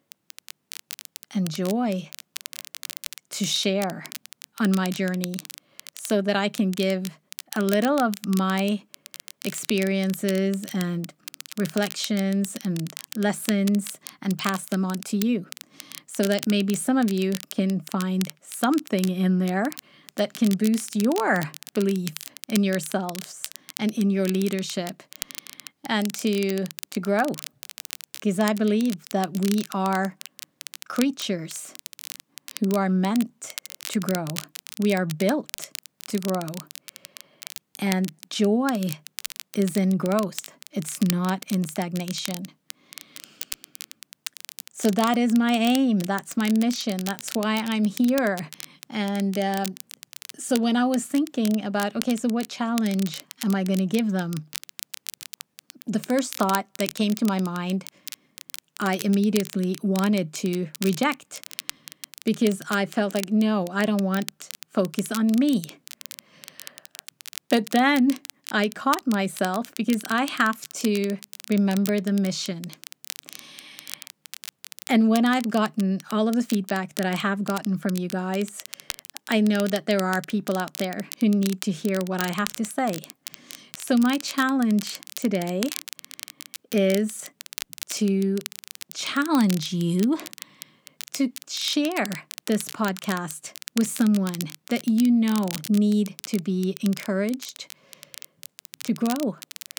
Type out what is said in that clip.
and joy to share on my journey so that I can give a little of my experiences and reflections and lessons and pass them on to you so that maybe some of you can find something in there that can boost your belief in yourselves and in your leadership and to to grow because i believe that we are creatures who are meant to grow we are built to grow and joy is in growth, it's not in stagnation. So that is my aim, that's my mission, that's why I'm here. And uh, so when I was thinking about okay, so what challenge am I going to give them? The first thought that came to my mind, I immediately wanted to reject because I felt like no, I don't want focus on me. But then I caught myself because I have to remember the mission. And when I've gotten all of the feedback that I have gotten from you guys, I know that there are people out there who need to hear what I have to say. So my challenge today is to challenge you to share this podcast with someone that you know need to be encouraged to grow,